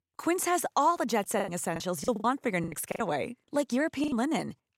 Quince has all the jet setting essentials you'll want for your next getaway, like European linen,